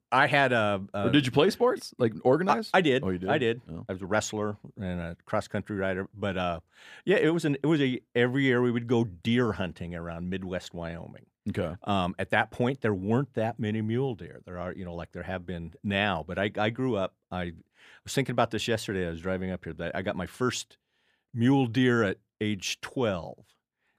I, I had a. Uh, did you play sports like organized? I, I did. Oh, you did. I did. Oh. I was a wrestler and a cross country rider. But uh yeah, it was an. It was a. Every year we would go deer hunting around Midwest Wyoming. Okay. Um, at that point, there weren't that many mule deer. There are, you know, like there have been now. But I, I grew up. I, I was thinking about this yesterday. I was driving up here. But I got my first mule deer at age